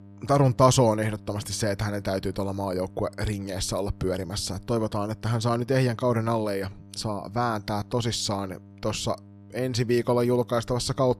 Tarun taso on ehdottomasti se, että hänen täytyy olla maajoukkue ringeissä olla pyörimässä. Et toivotaan, että hän saa nyt ehjän kauden alle ja saa vääntää tosissaan tuossa ensi viikolla julkaistavassa